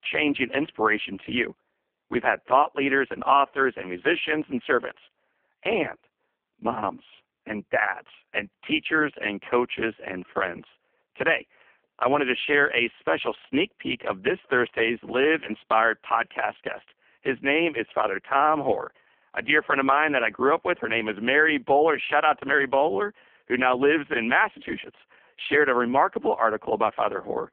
changing inspiration to you. We've had thought leaders and authors and musicians and servants and moms and dads and teachers and coaches and friends. Today, I wanted to share a special sneak peek of this Thursday's live inspired podcast guest. His name is Father Tom Hoare. A dear friend of mine that I grew up with, her name is Mary Bowler. Shout out to Mary Bowler, who now lives in Massachusetts, shared a remarkable article about Father Hoare.